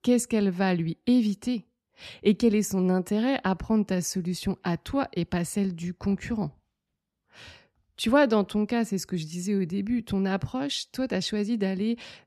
Qu'est-ce qu'elle va lui éviter Et quel est son intérêt à prendre ta solution à toi et pas celle du concurrent Tu vois, dans ton cas, c'est ce que je disais au début, ton approche, toi, tu as choisi d'aller